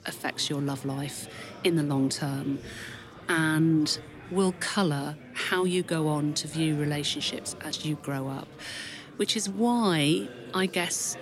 affects your love life in the long term. And will color how you go on to view relationships as you grow up, which is why, I guess,